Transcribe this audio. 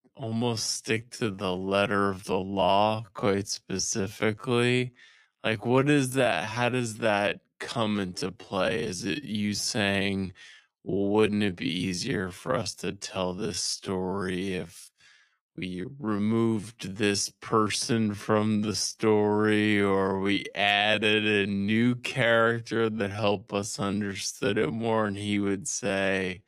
Almost stick to the letter of the law, quite specifically. Like, what is that? How does that come into play? Is it you saying, "Well, wouldn't it be easier for us to tell this story if we removed this person from the story, or we added a new character that helped us understood it more?" And he would say,